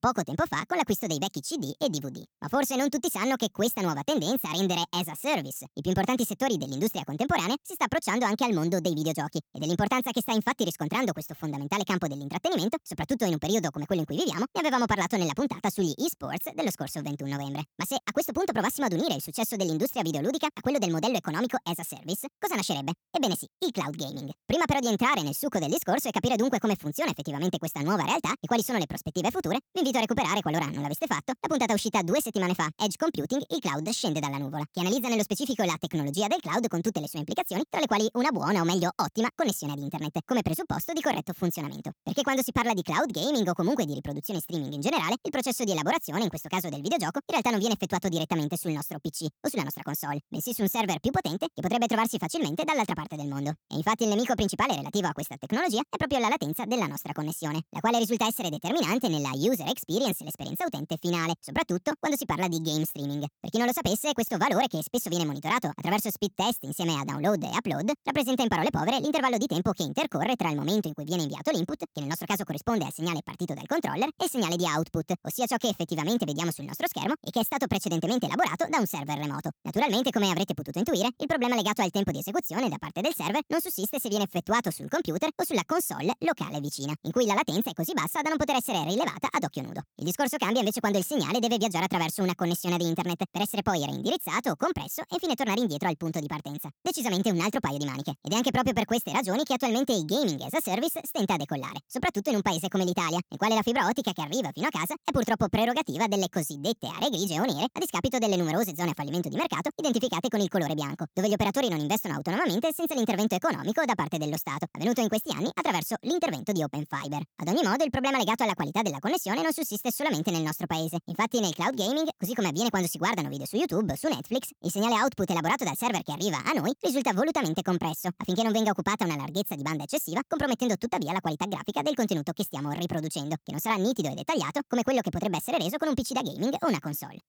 poco tempo fa con l'acquisto dei vecchi CD e DVD. Ma forse non tutti sanno che questa nuova tendenza a rendere as a service i più importanti settori dell'industria contemporanea si sta approcciando anche al mondo dei videogiochi e dell'importanza che sta infatti riscontrando questo fondamentale campo dell'intrattenimento, soprattutto in un periodo come quello in cui viviamo, ne avevamo parlato nella puntata sugli eSports dello scorso 21 novembre. Ma se a questo punto provassimo ad unire il successo dell'industria videoludica a quello del modello economico as a service, cosa nascerebbe? Ebbene sì, il cloud gaming. Prima però di entrare nel succo del discorso e capire dunque come funziona effettivamente questa nuova realtà e quali sono le prospettive future, vi invito a recuperare, qualora non l'aveste fatto, la puntata uscita due settimane fa, Edge Computing, il cloud scende dalla nuvola, che analizza nello specifico la tecnologia del cloud con tutte le sue implicazioni, tra le quali una buona o meglio ottima connessione ad internet, come presupposto di corretto funzionamento. Perché quando si parla di cloud gaming o comunque di riproduzione streaming in generale, il processo di elaborazione, in questo caso del videogioco, in realtà non viene effettuato direttamente sul nostro PC o sulla nostra console, bensì su un server più potente che potrebbe trovarsi facilmente dall'altra parte del mondo. E infatti il nemico principale relativo a questa tecnologia è proprio la latenza della nostra connessione, la quale risulta essere determinante nella user experience e l'esperienza utente finale, soprattutto quando si parla di game streaming. Per chi non lo sapesse, questo valore che spesso viene monitorato attraverso speed test insieme a download e upload rappresenta in parole povere l'intervallo di tempo che intercorre tra il momento in cui viene inviato l'input, che nel nostro caso corrisponde al segnale partito dal controller, e il segnale di output, ossia ciò che effettivamente vediamo sul nostro schermo e che è stato precedentemente elaborato da un server remoto. Naturalmente, come avrete potuto intuire, il problema legato al tempo di esecuzione da parte del server non sussiste se viene effettuato sul computer o sulla console locale vicina, in cui la latenza è così bassa da non poter essere rilevata ad occhio nudo. Il discorso cambia invece quando il segnale deve viaggiare attraverso una connessione ad internet, per essere poi reindirizzato o compresso e infine tornare indietro al punto di partenza. Decisamente un altro paio di maniche. Ed è anche proprio per queste ragioni che attualmente il gaming as a Service stenta a decollare, soprattutto in un paese come l'Italia, nel quale la fibra ottica che arriva fino a casa è purtroppo prerogativa delle cosiddette aree grigie o nere, a discapito delle numerose zone a fallimento di mercato identificate con il colore bianco, dove gli operatori non investono autonomamente senza l'intervento economico da parte dello Stato. Avvenuto in questi anni attraverso intervento di Open Fiber ad ogni modo il problema legato alla qualità della connessione non sussiste solamente nel nostro paese. Infatti nel cloud gaming, così come avviene quando si guardano video su YouTube o su Netflix, il segnale output elaborato dal server che arriva a noi risulta volutamente compresso, affinché non venga occupata una larghezza di banda eccessiva compromettendo tuttavia la qualità grafica del contenuto che stiamo riproducendo, che non sarà nitido e dettagliato come quello che potrebbe essere reso con un PC da gaming. O una console.